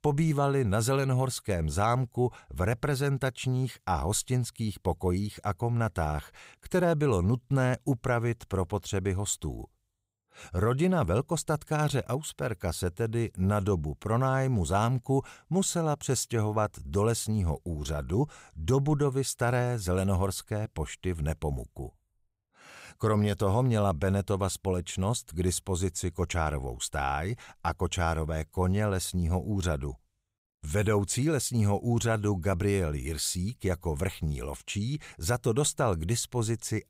pobývali na zelenohorském zámku v reprezentačních a hostinských pokojích a komnatách, které bylo nutné upravit pro potřeby hostů. Rodina velkostatkáře Ausperka se tedy na dobu pronájmu zámku musela přestěhovat do lesního úřadu do budovy staré zelenohorské pošty v Nepomuku. Kromě toho měla Benetova společnost k dispozici kočárovou stáj a kočárové koně lesního úřadu. Vedoucí lesního úřadu Gabriel Jirsík jako vrchní lovčí za to dostal k dispozici